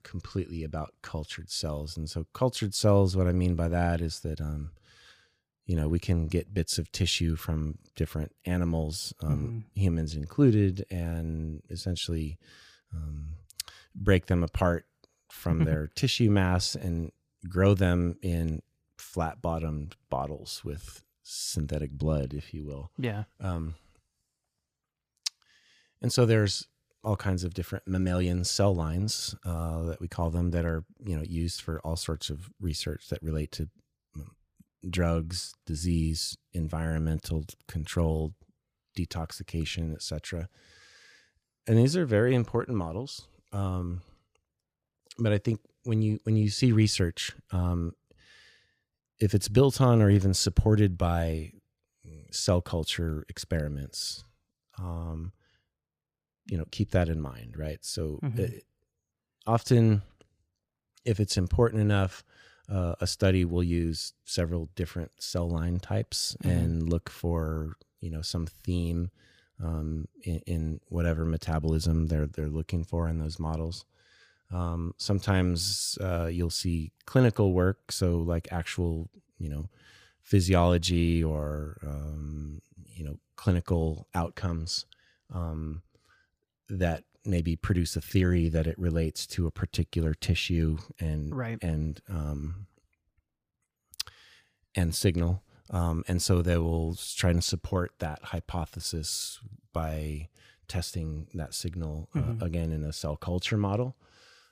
completely about cultured cells. And so, cultured cells, what I mean by that is that, um, you know, we can get bits of tissue from different animals, um, mm-hmm. humans included, and essentially um, break them apart from their tissue mass and, Grow them in flat-bottomed bottles with synthetic blood, if you will. Yeah. Um, and so there's all kinds of different mammalian cell lines uh, that we call them that are, you know, used for all sorts of research that relate to um, drugs, disease, environmental control, detoxication, etc. And these are very important models, um, but I think when you When you see research, um, if it's built on or even supported by cell culture experiments, um, you know keep that in mind, right? So mm-hmm. it, often, if it's important enough, uh, a study will use several different cell line types mm-hmm. and look for you know some theme um, in, in whatever metabolism they're they're looking for in those models. Um, sometimes uh, you'll see clinical work, so like actual, you know, physiology or um, you know, clinical outcomes um, that maybe produce a theory that it relates to a particular tissue and right. and um, and signal, um, and so they will try and support that hypothesis by testing that signal mm-hmm. uh, again in a cell culture model